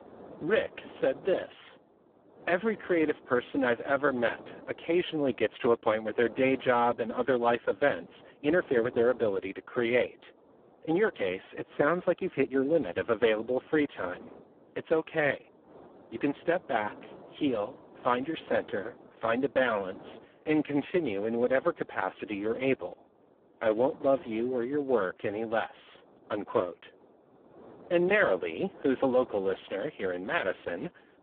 Rick said this Every creative person I've ever met occasionally gets to a point where their day job and other life events interfere with their ability to create. In your case, it sounds like you've hit your limit of available free time. It's okay. You can step back, heal, find your center, find a balance, and continue in whatever capacity you're able i won't love you or your work any less unquote. and merrilee who's a local listener here in madison